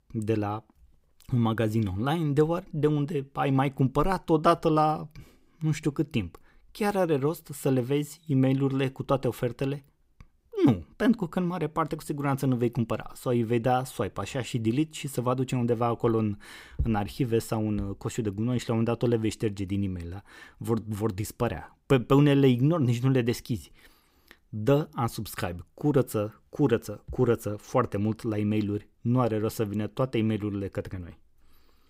de la un magazin online, de ori de unde ai mai cumpărat odată la nu știu cât timp, chiar are rost să le vezi e mail cu toate ofertele? Nu, pentru că în mare parte cu siguranță nu vei cumpăra, sau îi vei da swipe așa și delete și să va duce undeva acolo în, în arhive sau în coșul de gunoi și la un dat o le vei șterge din e-mail, la, vor, vor dispărea. Pe, pe unele le ignori, nici nu le deschizi. Dă subscribe, curăță, curăță, curăță foarte mult la e mail Nu are rost să vină toate e urile către noi.